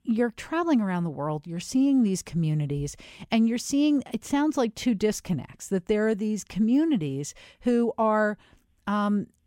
you're traveling around the world, you're seeing these communities, and you're seeing, it sounds like two disconnects, that there are these communities communities who are, um,